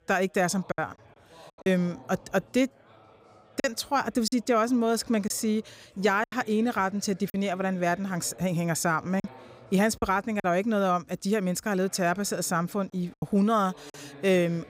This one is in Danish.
der ikke er som børn. Øh, og og det, den tror jeg, det vil sige, det er også en måde, man kan sige, jeg har ene retten til at definere, hvordan verden hænger sammen. Ikke? I hans beretning er der jo ikke noget om, at de her mennesker har levet terrorbaseret samfund i århundreder,